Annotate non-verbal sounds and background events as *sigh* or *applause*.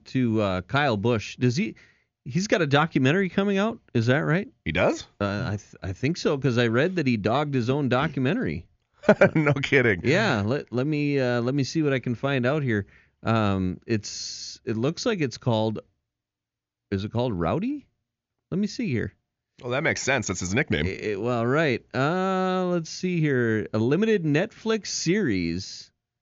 to uh, Kyle Bush. Does he? He's got a documentary coming out. Is that right? He does. Uh, I th- I think so because I read that he dogged his own documentary. *laughs* uh, *laughs* no kidding. Yeah let let me uh, let me see what I can find out here. Um, it's it looks like it's called. Is it called Rowdy? Let me see here. Oh, well, that makes sense. That's his nickname. Okay. Well, right. Uh, let's see here. A limited Netflix series.